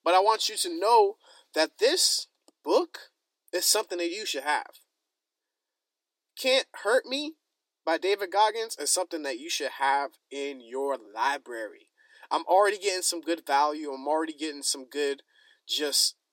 but I want you to know that this book is something that you should have. Can't Hurt Me by David Goggins is something that you should have in your library. I'm already getting some good value. I'm already getting some good just